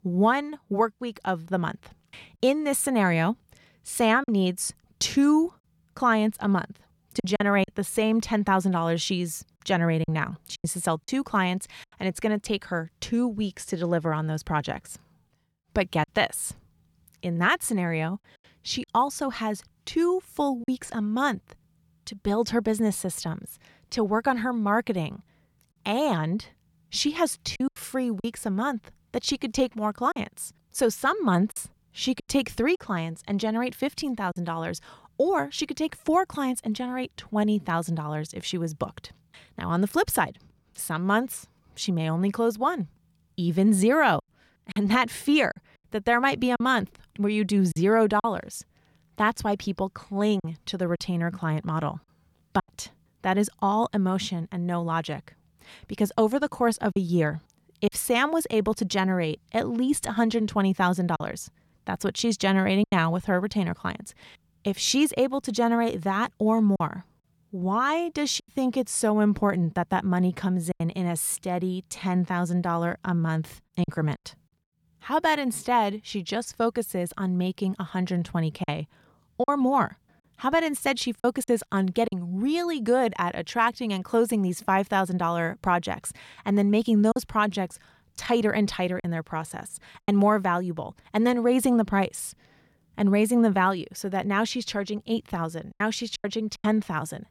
one work week of the month. In this scenario, Sam needs two clients a month. To generate the same $10,000 she's generating now, she needs to sell two clients and it's gonna take her two weeks to deliver on those projects. But get this in that scenario, she also has two full weeks a month to build her business systems, to work on her marketing, and she has two free weeks a month that she could take more clients. So some months, she could take three clients and generate $15,000. Or she could take four clients and generate $20,000 if she was booked. Now, on the flip side, some months she may only close one, even zero. And that fear that there might be a month where you do zero dollars, that's why people cling to the retainer client model. But that is all emotion and no logic. Because over the course of a year, if Sam was able to generate at least $120,000, that's what she's generating now with her retainer clients. If she's able to generate that or more, why does she think it's so important that that money comes in in a steady $10,000 a month increment? How about instead she just focuses on making 120K or more? How about instead she focuses on getting really good at attracting and closing these $5,000 projects and then making those projects tighter and tighter in their process and more valuable and then raising the price? and raising the value so that now she's charging 8000. Now she's charging 10000.